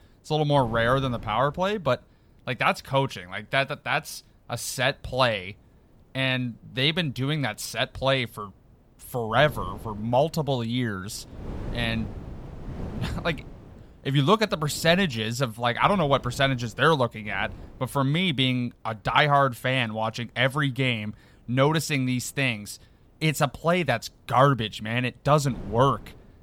it's a little more rare than the power play but like that's coaching like that, that that's a set play and they've been doing that set play for forever, for multiple years. And, like, if you look at the percentages of, like, I don't know what percentages they're looking at, but for me, being a diehard fan, watching every game, noticing these things, it's a play that's garbage, man. It doesn't work.